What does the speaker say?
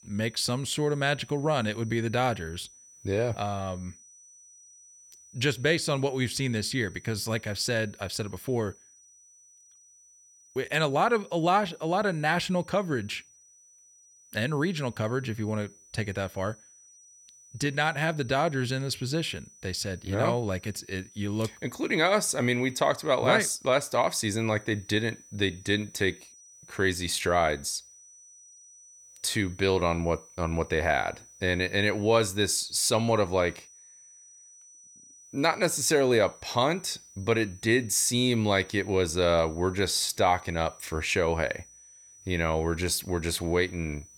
make some sort of magical run it would be the dodgers yeah Um. just based on what we've seen this year because like i've said i've said it before we, and a lot of a lot a lot of national coverage and regional coverage if you want to take it that far did not have the dodgers in this position they said you no. know like it's it you look including us i mean we talked about right. last last offseason like they didn't they didn't take crazy strides to build on what on what they had, and and it was this somewhat of like, not necessarily a punt, but it did seem like it was uh we're just stocking up for Shohei, you know we're just we're just waiting